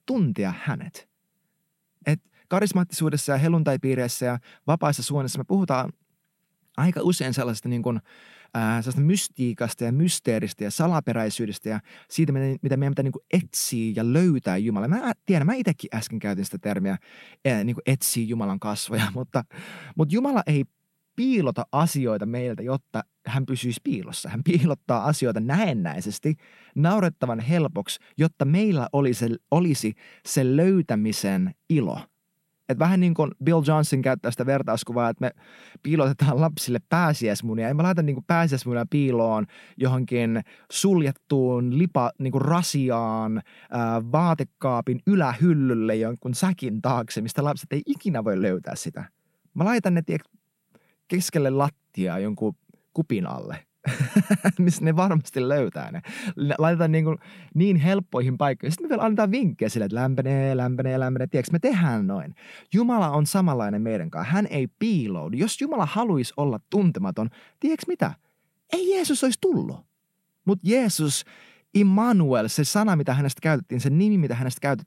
tuntea hänet. Et karismaattisuudessa ja heluntaipiireissä ja vapaissa suunnissa me puhutaan aika usein sellaisesta, niin kuin, äh, sellaisesta mystiikasta ja mysteeristä ja salaperäisyydestä ja siitä, mitä, mitä meidän mitä niin etsii ja löytää Jumala. Mä tiedän, mä itsekin äsken käytin sitä termiä, äh, niin etsii Jumalan kasvoja, mutta, mutta Jumala ei piilota asioita meiltä, jotta hän pysyisi piilossa. Hän piilottaa asioita näennäisesti naurettavan helpoksi, jotta meillä olisi, olisi se löytämisen ilo. Et vähän niin kuin Bill Johnson käyttää sitä vertauskuvaa, että me piilotetaan lapsille pääsiäismunia. En mä laita niin pääsiäismunia piiloon johonkin suljettuun lipa-rasiaan niin äh, vaatekaapin ylähyllylle jonkun säkin taakse, mistä lapset ei ikinä voi löytää sitä. Mä laitan ne tietysti, keskelle lattiaa jonkun kupin alle, missä ne varmasti löytää ne. Laitetaan niin, kuin niin helppoihin paikkoihin. Sitten me vielä annetaan vinkkejä sille, että lämpenee, lämpenee, lämpenee. Tiedäks, me tehdään noin. Jumala on samanlainen meidän kanssa. Hän ei piiloudu. Jos Jumala haluisi olla tuntematon, tiedäks mitä? Ei Jeesus olisi tullut. Mutta Jeesus, Immanuel, se sana, mitä hänestä käytettiin, se nimi, mitä hänestä